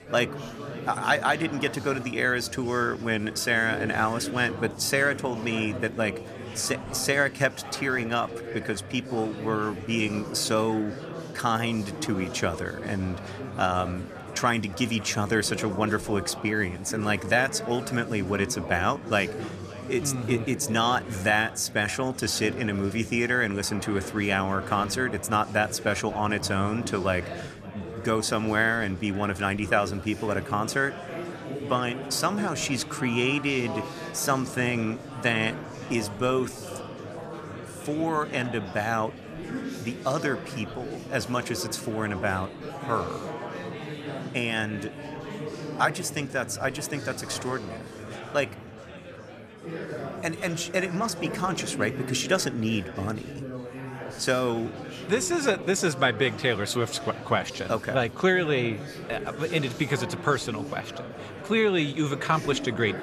Like, I, I didn't get to go to the Eras tour when Sarah and Alice went, but Sarah told me that like, Sarah kept tearing up because people were being so kind to each other and um, trying to give each other such a wonderful experience. And like that's ultimately what it's about. Like, it's mm-hmm. it, it's not that special to sit in a movie theater and listen to a three-hour concert. It's not that special on its own to like go somewhere and be one of ninety thousand people at a concert. But somehow she's created something that. Is both for and about the other people as much as it's for and about her, and I just think that's I just think that's extraordinary. Like, and and, she, and it must be conscious, right? Because she doesn't need Bunny. So this is a this is my big Taylor Swift question. Okay, like clearly, and it's because it's a personal question, clearly you've accomplished a great